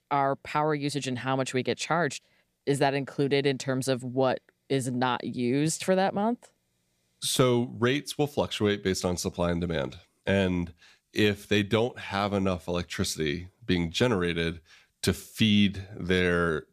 our power usage and how much we get charged? Is that included in terms of what is not used for that month? So, rates will fluctuate based on supply and demand. And if they don't have enough electricity being generated to feed their